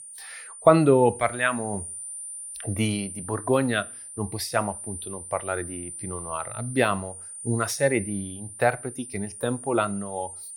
Quando parliamo di, di Borgogna non possiamo appunto non parlare di Pinot Noir, abbiamo una serie di interpreti che nel tempo l'hanno